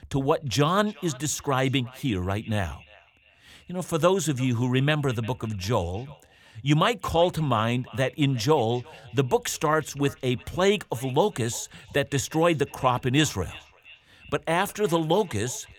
to what John is describing here right now. You know, for those of you who remember the book of Joel, you might call to mind that in Joel, the book starts with a plague of locusts that destroyed the crop in Israel. But after the locusts,